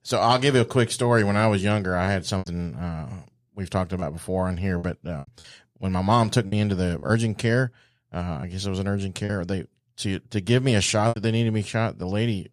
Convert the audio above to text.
so I'll give you a quick story. When I was younger, I had something, uh, we've talked about before on here, but, um, when my mom took me into the urgent care, uh, I guess it was an urgent care, they, to, to give me a shot that they needed me shot, the lady,